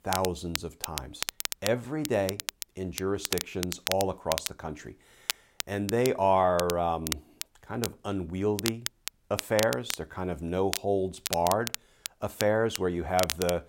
thousands of times every day in jurisdictions all across the country. And they are um, kind of unwieldy affairs. They're kind of no holds barred affairs where you have the